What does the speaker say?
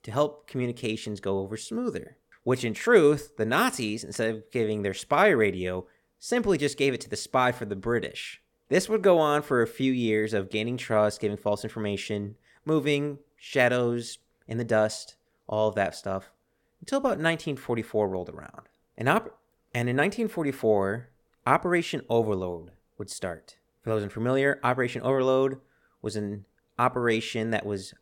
to help communications go over smoother. Which, in truth, the Nazis, instead of giving their spy radio, simply just gave it to the spy for the British. This would go on for a few years of gaining trust, giving false information, moving shadows in the dust, all of that stuff, until about 1944 rolled around. And op- And in 1944, Operation Overload would start. For those unfamiliar, Operation Overload was an operation that was